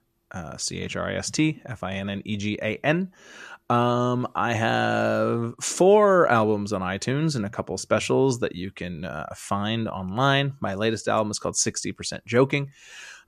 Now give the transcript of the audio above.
C H uh, R I S T F I N N um, E G A N. I have four albums on iTunes and a couple specials that you can uh, find online. My latest album is called 60% Joking.